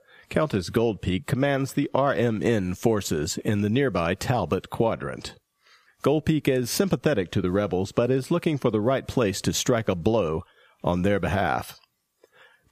countess goldpeak commands the rmn forces in the nearby talbot quadrant Goldpeak is sympathetic to the rebels but is looking for the right place to strike a blow on their behalf.